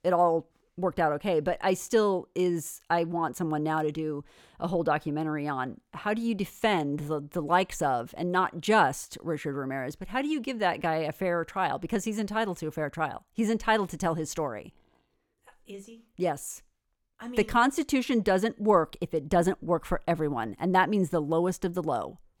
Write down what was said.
it all worked out okay. But I still is, I want someone now to do a whole documentary on how do you defend the, the likes of and not just Richard Ramirez, but how do you give that guy a fair trial? Because he's entitled to a fair trial. He's entitled to tell his story. Is he? Yes. I mean, the Constitution doesn't work if it doesn't work for everyone. And that means the lowest of the low. Mm.